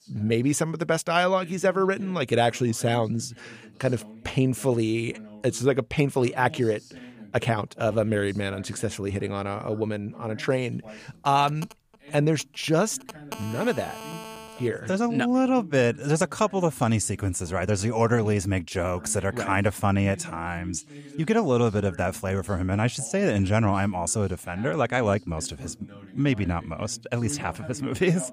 maybe some of the best dialogue he's ever written. Like, it actually sounds kind of painfully, it's like a painfully accurate account of a married man unsuccessfully hitting on a, a woman on a train. Um, and there's just, None of that here. There's a little bit, there's a couple of funny sequences, right? There's the orderlies make jokes that are kind of funny at times. You get a little bit of that flavor from him. And I should say that in general, I'm also a defender. Like I like most of his, maybe not most, at least half of his movies.